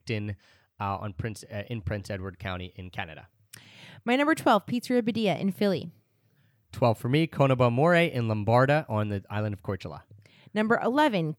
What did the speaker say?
uh, on Prince uh, In Prince Edward County in Canada. My number 12, Pizza in Philly. 12 for me, Conoba More in Lombarda on the island of Corchula. Number 11,